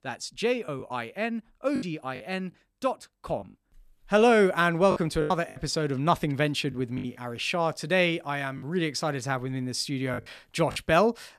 That's J O I N O D I N.com. Hello and welcome to another episode of Nothing Ventured with me, Arish Shah. Today, I am really excited to have within the studio Josh Bell.